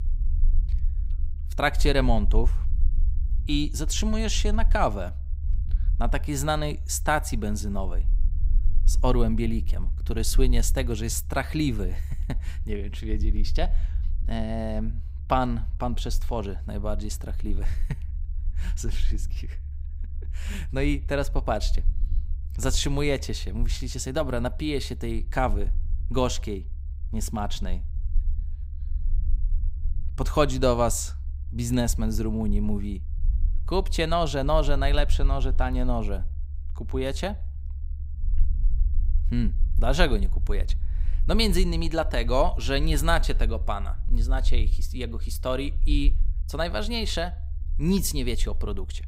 w trakcie remontów i zatrzymujesz się na kawę na takiej znanej stacji benzynowej z Orłem Bielikiem, który słynie z tego, że jest strachliwy. Nie wiem, czy wiedzieliście. Pan, pan przestworzy, najbardziej strachliwy ze wszystkich. No i teraz popatrzcie, zatrzymujecie się, myślicie sobie, dobra, napiję się tej kawy gorzkiej, niesmacznej, podchodzi do Was biznesmen z Rumunii, mówi kupcie noże, noże, najlepsze noże, tanie noże. Kupujecie? Hmm, dlaczego nie kupujecie? No między innymi dlatego, że nie znacie tego pana, nie znacie jego historii i co najważniejsze, nic nie wiecie o produkcie.